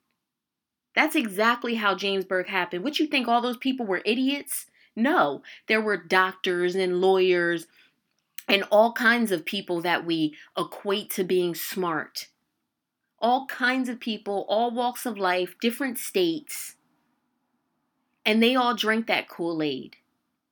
That's exactly how Jamesburg happened. Would you think all those people were idiots? No, there were doctors and lawyers and all kinds of people that we equate to being smart. All kinds of people, all walks of life, different states, and they all drank that Kool Aid.